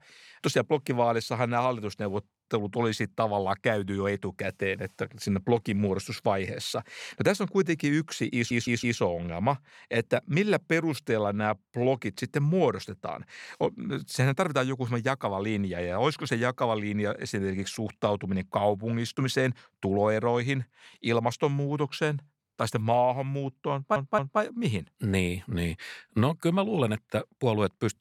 Tosiaan blokkivaaleissahan nämä hallitusneuvot olisi tavallaan käyty jo etukäteen, että sinne blokin muodostusvaiheessa. No tässä on kuitenkin yksi iso ongelma, että millä perusteella nämä blokit sitten muodostetaan. Sehän tarvitaan joku semmoinen jakava linja ja olisiko se jakava linja esimerkiksi suhtautuminen kaupungistumiseen, tuloeroihin, ilmastonmuutokseen – tai sitten maahanmuuttoon vai mihin? Niin, niin. No kyllä mä luulen, että puolueet